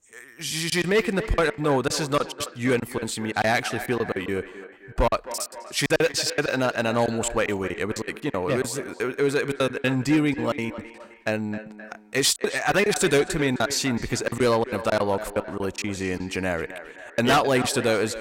she's making the point of no this is not just you influencing me I actually feel about you, but she said it she said it in an almost witty way it was like you know yeah. it, was, it was it was it was an endearing line and it stood i think it stood out to me in that scene because every other line of dialogue felt really cheesy and generic and yeah. that line stood out as